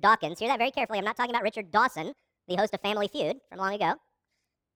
Dawkins. Hear that very carefully. I'm not talking about Richard Dawson, the host of Family Feud from long ago.